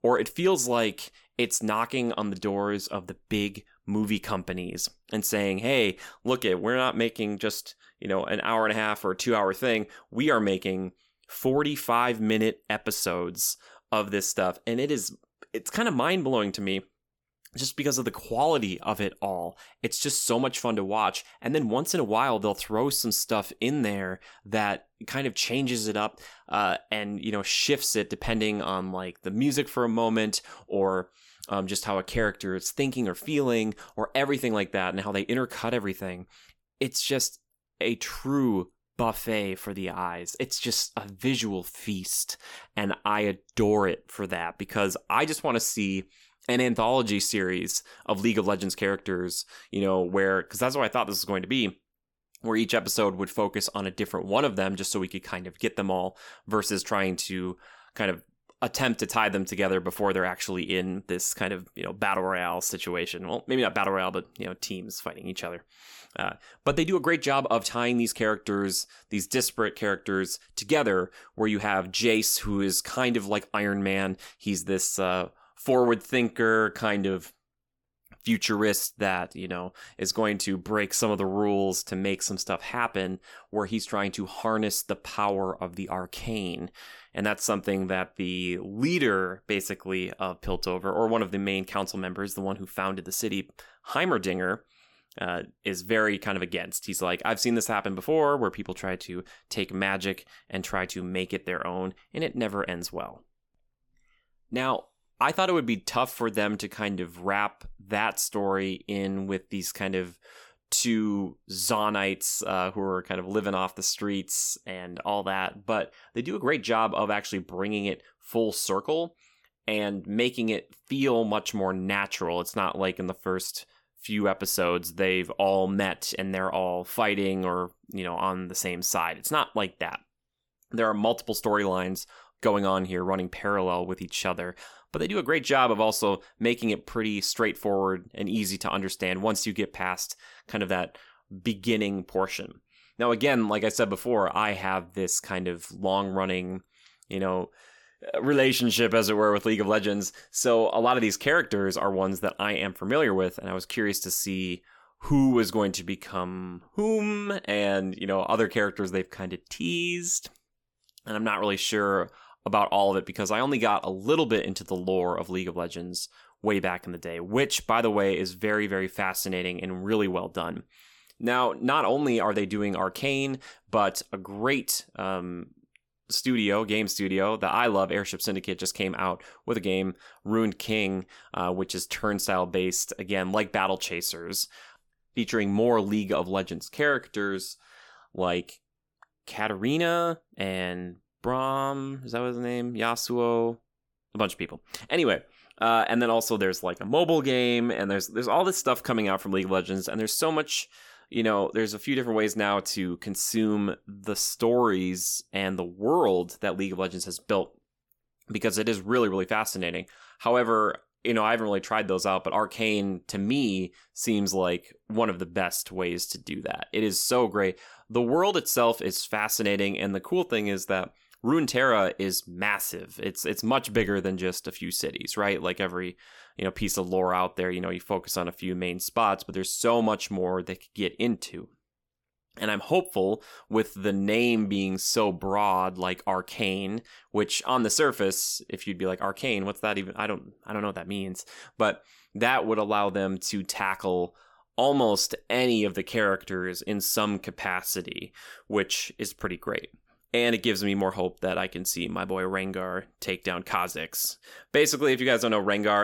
or it feels like it's knocking on the doors of the big movie companies and saying, hey, look at, we're not making just, you know, an hour and a half or a two hour thing. we are making 45-minute episodes of this stuff. and it is, it's kind of mind-blowing to me just because of the quality of it all. it's just so much fun to watch. and then once in a while, they'll throw some stuff in there that kind of changes it up uh, and, you know, shifts it depending on like the music for a moment or. Um, just how a character is thinking or feeling or everything like that and how they intercut everything. It's just a true buffet for the eyes. It's just a visual feast. And I adore it for that because I just want to see an anthology series of League of Legends characters, you know, where, cause that's what I thought this was going to be, where each episode would focus on a different one of them just so we could kind of get them all versus trying to kind of Attempt to tie them together before they're actually in this kind of you know battle royale situation. Well, maybe not battle royale, but you know teams fighting each other. Uh, but they do a great job of tying these characters, these disparate characters, together. Where you have Jace, who is kind of like Iron Man. He's this uh, forward thinker kind of. Futurist that, you know, is going to break some of the rules to make some stuff happen, where he's trying to harness the power of the arcane. And that's something that the leader, basically, of Piltover, or one of the main council members, the one who founded the city, Heimerdinger, uh, is very kind of against. He's like, I've seen this happen before where people try to take magic and try to make it their own, and it never ends well. Now, I thought it would be tough for them to kind of wrap that story in with these kind of two Zonites uh, who are kind of living off the streets and all that. But they do a great job of actually bringing it full circle and making it feel much more natural. It's not like in the first few episodes they've all met and they're all fighting or, you know, on the same side. It's not like that. There are multiple storylines going on here running parallel with each other. But they do a great job of also making it pretty straightforward and easy to understand once you get past kind of that beginning portion. Now, again, like I said before, I have this kind of long running, you know, relationship, as it were, with League of Legends. So a lot of these characters are ones that I am familiar with, and I was curious to see who was going to become whom, and, you know, other characters they've kind of teased, and I'm not really sure about all of it, because I only got a little bit into the lore of League of Legends way back in the day, which, by the way, is very, very fascinating and really well done. Now, not only are they doing Arcane, but a great um, studio, game studio, that I love, Airship Syndicate, just came out with a game, Ruined King, uh, which is turnstile-based, again, like Battle Chasers, featuring more League of Legends characters, like Katarina and... Is that what his name? Yasuo? A bunch of people. Anyway, uh, and then also there's like a mobile game, and there's, there's all this stuff coming out from League of Legends, and there's so much, you know, there's a few different ways now to consume the stories and the world that League of Legends has built because it is really, really fascinating. However, you know, I haven't really tried those out, but Arcane to me seems like one of the best ways to do that. It is so great. The world itself is fascinating, and the cool thing is that. Ruined Terra is massive. It's it's much bigger than just a few cities, right? Like every you know piece of lore out there, you know you focus on a few main spots, but there's so much more they could get into. And I'm hopeful with the name being so broad like arcane, which on the surface, if you'd be like arcane, what's that even I don't I don't know what that means, but that would allow them to tackle almost any of the characters in some capacity, which is pretty great. And it gives me more hope that I can see my boy Rengar take down Kha'Zix. Basically, if you guys don't know Rengar,